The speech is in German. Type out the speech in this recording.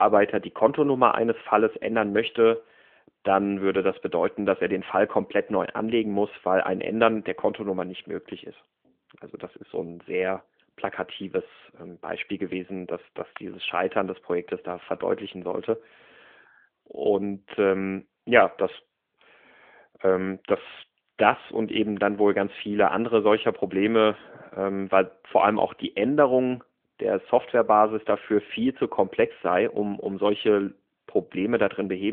die Kontonummer eines Falles ändern möchte, dann würde das bedeuten, dass er den Fall komplett neu anlegen muss, weil ein Ändern der Kontonummer nicht möglich ist. Also, das ist so ein sehr plakatives Beispiel gewesen, dass das dieses Scheitern des Projektes da verdeutlichen sollte. Und ähm, ja, dass ähm, das, das und eben dann wohl ganz viele andere solcher Probleme, ähm, weil vor allem auch die Änderung der Softwarebasis dafür viel zu komplex sei, um, um solche Probleme da drin